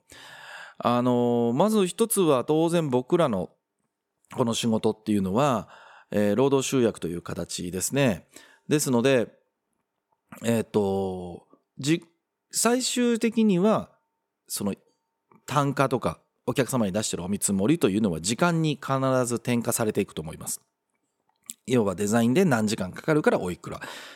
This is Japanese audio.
あの、まず一つは当然僕らのこの仕事っていうのは、労働集約という形ですね。ですので、えっと、じ、最終的には、その単価とかお客様に出してるお見積もりというのは時間に必ず転嫁されていくと思います。要はデザインで何時間かかるからおいくら